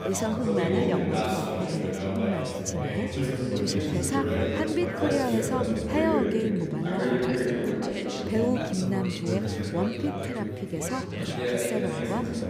흑마늘진액, 주식회사 한빛코리아에서 헤어어게인 모발라 5종세트, 배우 김남주의 원픽테라픽에서 두피세럼과